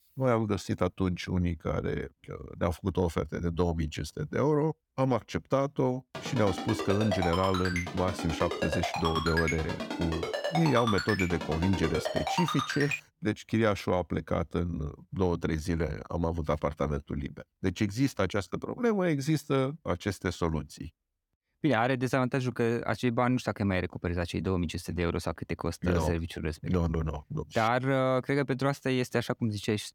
Noi am găsit atunci unii care ne-au făcut o ofertă de 2500 de euro, am acceptat-o și ne-au spus că, în general, în maxim 72 de ore cu ei au metode de convingere specifice, deci chiriașul a plecat în 2-3 zile, am avut apartamentul liber. Deci există această problemă, există aceste soluții. Bine, are dezavantajul că acei bani nu știu dacă e mai recuperezi acei 2500 de euro sau câte costă no. serviciul respectiv. Nu, nu, nu. Dar uh, cred că pentru asta este așa cum ziceai